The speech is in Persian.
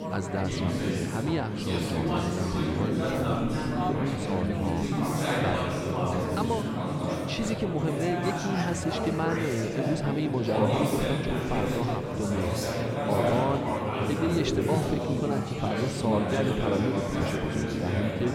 از دست رفته همه اخشار جامعه رو در حوزه های مختلف به اون سالها برگردونیم اما چیزی که مهمه یکی این هستش که من امروز همه این ماجراها رو گفتم چون فردا هفتم آبان ایده اشتباه فکر میکنن که فردا سالگرد تولد کوروش بزرگه در حالی